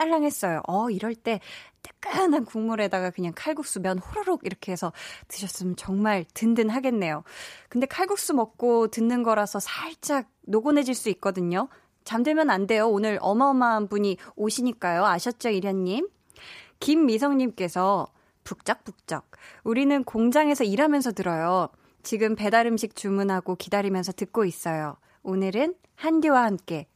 어, 이럴 때. 뜨끈한 국물에다가 그냥 칼국수 면 호로록 이렇게 해서 드셨으면 정말 든든하겠네요. 근데 칼국수 먹고 듣는 거라서 살짝 노곤해질 수 있거든요. 잠들면 안 돼요. 오늘 어마어마한 분이 오시니까요. 아셨죠, 이련님? 김미성님께서 북적북적 우리는 공장에서 일하면서 들어요. 지금 배달음식 주문하고 기다리면서 듣고 있어요. 오늘은 한디와 함께